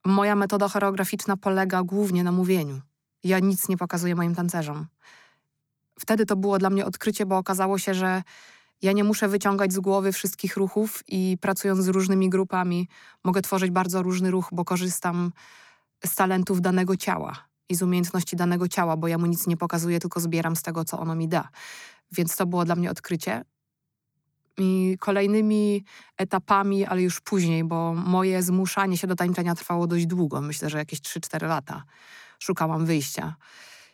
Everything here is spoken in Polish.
moja metoda choreograficzna polega głównie na mówieniu. Ja nic nie pokazuję moim tancerzom. Wtedy to było dla mnie odkrycie, bo okazało się, że ja nie muszę wyciągać z głowy wszystkich ruchów i pracując z różnymi grupami, mogę tworzyć bardzo różny ruch, bo korzystam z talentów danego ciała. I z umiejętności danego ciała, bo ja mu nic nie pokazuję, tylko zbieram z tego, co ono mi da. Więc to było dla mnie odkrycie. I kolejnymi etapami, ale już później, bo moje zmuszanie się do tańczenia trwało dość długo myślę, że jakieś 3-4 lata, szukałam wyjścia.